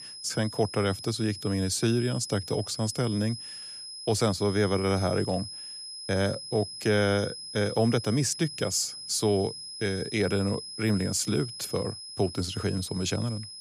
Sen efter så gick de in i Syrien, stärkte också hans ställning och sen så vevade det här igång. Och Om detta misslyckas så är det nog rimligen slut för Regim som vi känner den.